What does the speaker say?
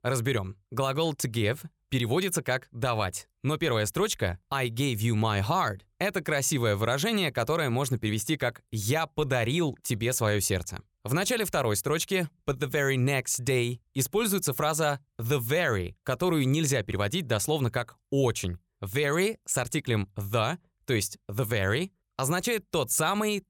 Разберем. Глагол to give переводится как «давать». Но первая строчка «I gave you my heart» — это красивое выражение, которое можно перевести как «я подарил тебе свое сердце». В начале второй строчки «but the very next day» используется фраза «the very», которую нельзя переводить дословно как «очень». «Very» с артиклем «the», то есть «the very», означает «тот самый»,